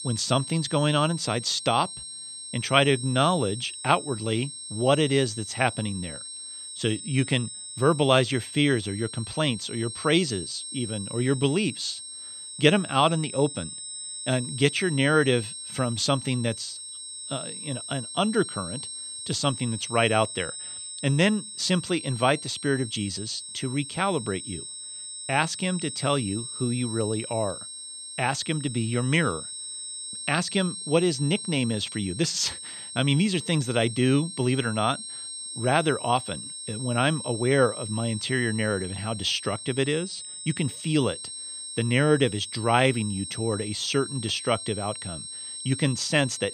when something's going on inside stop and try to acknowledge outwardly what it is that's happening there so you can verbalize your fears or your complaints or your praises even or your beliefs get them out in the open and get your narrative from something that's uh, you know an undercurrent to something that's right out there and then simply invite the spirit of Jesus to recalibrate you Ask him to tell you who you really are. Ask him to be your mirror. Ask him what his nickname is for you. This, is, I mean, these are things that I do, believe it or not, rather often when I'm aware of my interior narrative and how destructive it is. You can feel it. The narrative is driving you toward a certain destructive outcome. You can sense